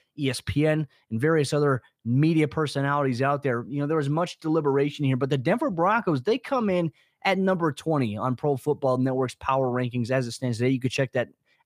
ESPN, and various other media personalities out there. You know, there was much deliberation here, but the Denver Broncos, they come in at number 20 on Pro Football Network's power rankings as it stands today. You could check that